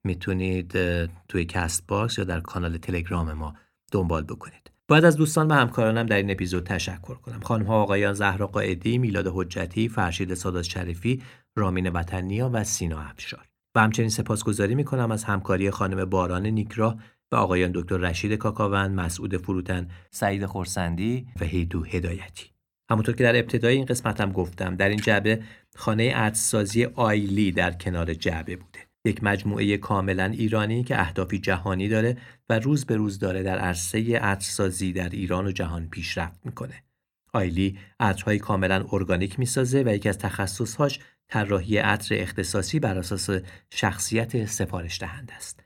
میتونید توی کست باکس یا در کانال تلگرام ما دنبال بکنید بعد از دوستان و همکارانم در این اپیزود تشکر کنم خانم ها آقایان زهرا قائدی میلاد حجتی فرشید سادات شریفی رامین وطنیا و سینا ابشار و همچنین سپاسگزاری میکنم از همکاری خانم باران نیکرا و آقایان دکتر رشید کاکاوند مسعود فروتن سعید خورسندی و هیدو هدایتی همونطور که در ابتدای این قسمتم گفتم در این جعبه خانه عدسازی آیلی در کنار جعبه بوده یک مجموعه کاملا ایرانی که اهدافی جهانی داره و روز به روز داره در عرصه عطرسازی در ایران و جهان پیشرفت میکنه. آیلی عطرهای کاملا ارگانیک میسازه و یکی از تخصصهاش طراحی عطر اختصاصی بر اساس شخصیت سفارش دهند است.